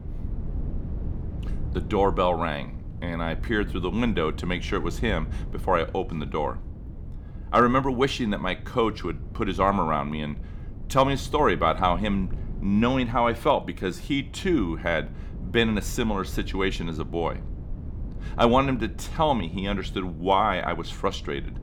the doorbell rang and i peered through the window to make sure it was him before i opened the door. i remember wishing that my coach would put his arm around me and tell me a story about how him knowing how i felt because he too had been in a similar situation as a boy i wanted him to tell me he understood why i was frustrated